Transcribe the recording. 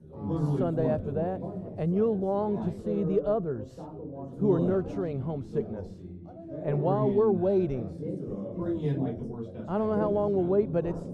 and the Sunday after that. And you'll long to see the others who are nurturing homesickness. And while we're waiting I don't know how long we'll wait but it's